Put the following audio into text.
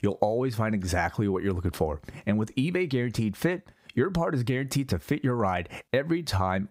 you'll always find exactly what you're looking for. And with eBay Guaranteed Fit, your part is guaranteed to fit your ride every time